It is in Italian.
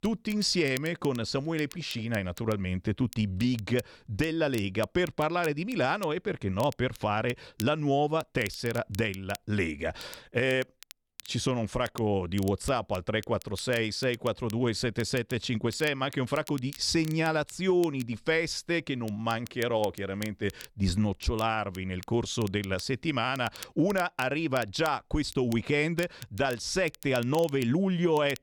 tutti insieme con Samuele Piscina e naturalmente tutti i big della Lega per parlare di Milano e perché no per fare la nuova tessera della Lega eh, ci sono un fracco di WhatsApp al 346-642-7756, ma anche un fracco di segnalazioni di feste che non mancherò chiaramente di snocciolarvi nel corso della settimana. Una arriva già questo weekend, dal 7 al 9 luglio: è